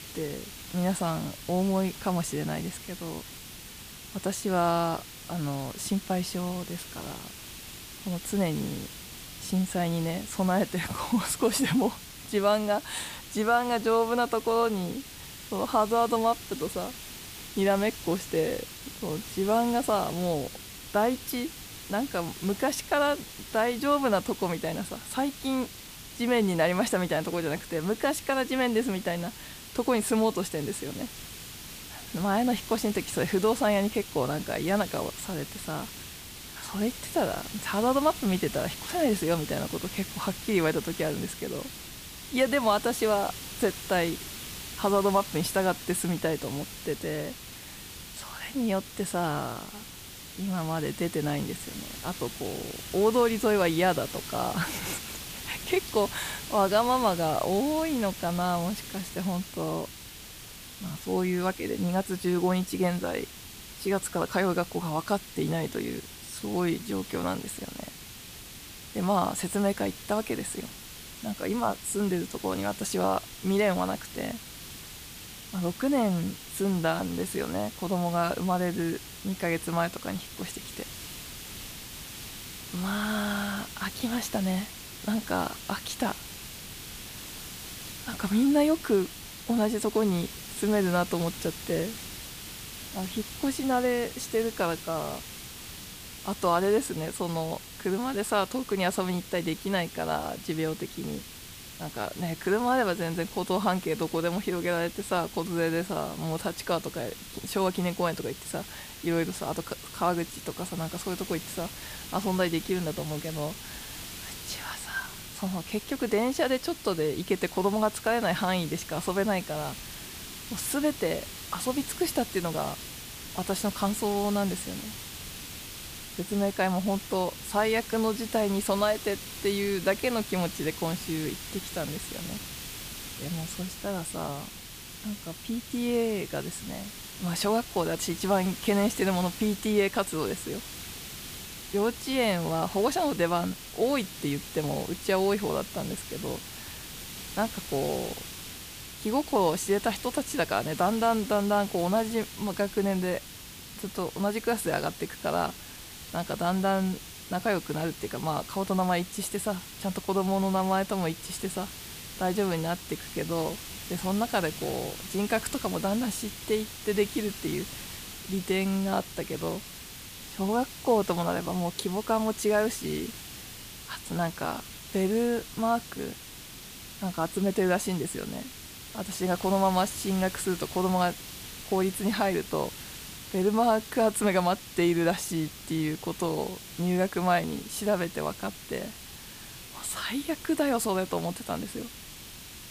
て皆さん思いかもしれないですけど、私はあの、心配性ですから、その常に震災にね、備えて、もう少しでも 地盤が、地盤が丈夫なところに、そのハザードマップとさ、にらめっこして、その地盤がさ、もう、大地なんか昔から大丈夫なとこみたいなさ、最近地面になりましたみたいなとこじゃなくて、昔から地面ですみたいなとこに住もうとしてんですよね。前の引っ越しの時、それ不動産屋に結構なんか嫌な顔されてさ、それ言ってたら、ハザードマップ見てたら引っ越せないですよみたいなこと結構はっきり言われた時あるんですけど、いやでも私は絶対、ハザードマップに従って住みたいと思ってて、それによってさ、今まで出てないんですよね。あとこう、大通り沿いは嫌だとか、結構わがままが多いのかなもしかして本当まあそういうわけで2月15日現在、4月から通う学校がわかっていないというすごい状況なんですよね。でまあ説明会行ったわけですよ。なんか今住んでるところに私は未練はなくて、6年住んだんですよね。子供が生まれる2ヶ月前とかに引っ越してきて。まあ、飽きましたね。なんか、飽きた。なんかみんなよく同じとこに住めるなと思っちゃってあ。引っ越し慣れしてるからか。あとあれですね。その、車でさ、遠くに遊びに行ったりできないから、持病的に。なんかね、車あれば全然高等半径どこでも広げられてさ、小津江でさ、もう立川とか昭和記念公園とか行ってさ、いろいろさ、あと川口とかさ、なんかそういうとこ行ってさ、遊んだりできるんだと思うけど、うちはさ、その結局電車でちょっとで行けて子供が疲れない範囲でしか遊べないから、もうすべて遊び尽くしたっていうのが私の感想なんですよね。説明会も本当最悪の事態に備えてっていうだけの気持ちで今週行ってきたんですよね。でもそしたらさ、なんか PTA がですね、まあ小学校で私一番懸念しているもの PTA 活動ですよ。幼稚園は保護者の出番多いって言っても、うちは多い方だったんですけど、なんかこう、気心を知れた人たちだからね、だんだんだんだんこう同じ学年で、ずっと同じクラスで上がっていくから、なんかだんだん仲良くなるっていうかまあ顔と名前一致してさちゃんと子供の名前とも一致してさ大丈夫になっていくけどでその中でこう人格とかもだんだん知っていってできるっていう利点があったけど小学校ともなればもう規模感も違うしあとなんかベルマークなんか集めてるらしいんですよね私がこのまま進学すると子供が公立に入るとベルマーク集めが待っているらしいっていうことを入学前に調べて分かって、最悪だよそれと思ってたんですよ